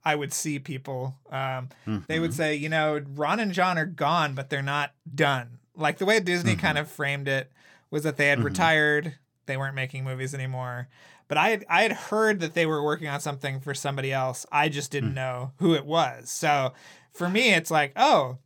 I would see people. Um, mm-hmm. They would say, you know, Ron and John are gone, but they're not done. Like the way Disney mm-hmm. kind of framed it was that they had mm-hmm. retired; they weren't making movies anymore. But I, I had heard that they were working on something for somebody else. I just didn't mm-hmm. know who it was. So for me, it's like, oh.